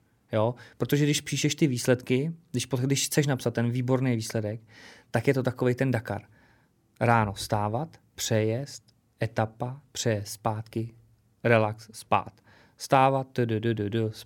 Jo? Protože když příšeš ty výsledky, když, když chceš napsat ten výborný výsledek, tak je to takový ten Dakar. Ráno stávat, přejezd, etapa, přejezd, zpátky, relax, spát stávat, do do do